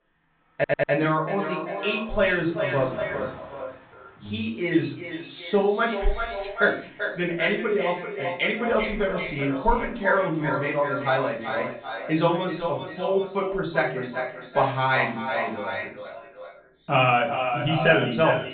And there are only eight players above 30. Mm-hmm. He is so much faster than anybody else, than anybody else we've ever seen. Corbin Carroll, who has made all these highlights, right, is almost a full foot per second behind LA de la Cruz. Uh, he said it himself.